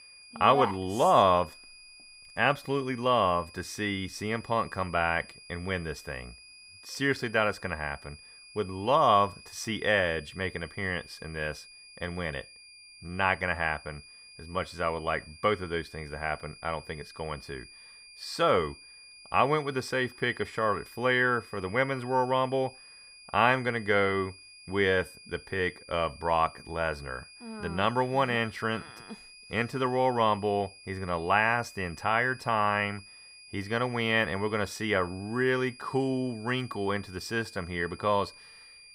I would love absolutely love to see CM Punk come back and win this thing. Seriously, that is going to happen. Would love to see Edge make an appearance in this and win it. Not going to happen as much as I would like both of those things to happen. I don't think it's going to So, I went with the safe pick of Charlotte Flair for the Women's Royal Rumble. I'm going to go with the pick of Brock Lesnar. The number 1 entrant into the Royal Rumble, he's going to last the entire time. He's going to win and we're going to see a really cool wrinkle into the system here because